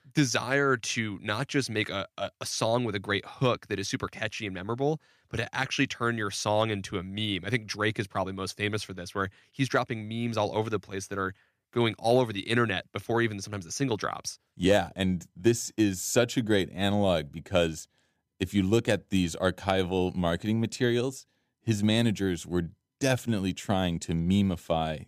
desire to not just make a, a, a song with a great hook that is super catchy and memorable but to actually turn your song into a meme i think drake is probably most famous for this where he's dropping memes all over the place that are going all over the internet before even sometimes the single drops yeah and this is such a great analog because if you look at these archival marketing materials his managers were Definitely trying to memify